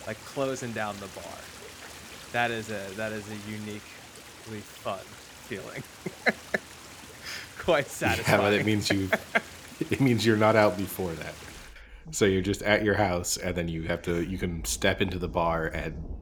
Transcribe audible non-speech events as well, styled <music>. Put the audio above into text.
like closing down the bar that is a that is a uniquely fun feeling <laughs> quite satisfying yeah, but it means you <laughs> it means you're not out before that so you're just at your house and then you have to you can step into the bar at